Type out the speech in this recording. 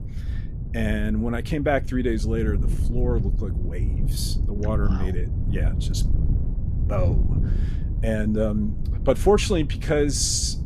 and when i came back 3 days later the floor looked like waves the water wow. made it yeah just bow and um but fortunately because